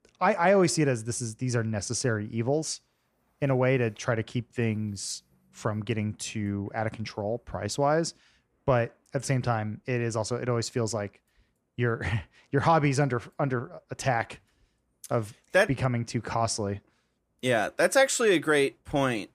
I, I always see it as this is these are necessary evils, in a way to try to keep things from getting too out of control price wise. But at the same time, it is also it always feels like your your hobby is under under attack of that- becoming too costly yeah that's actually a great point